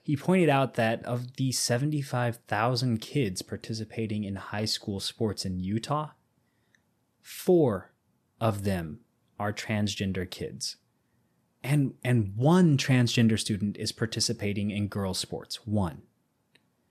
He pointed out that of the 75,000 kids participating in high school sports in Utah, four of them are transgender kids. And, and one transgender student is participating in girl sports. One.